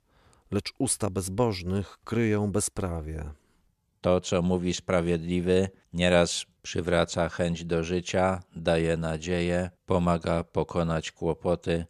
lecz usta bezbożnych kryją bezprawie. To co mówi sprawiedliwy, nieraz przywraca chęć do życia, daje nadzieję, pomaga pokonać kłopoty,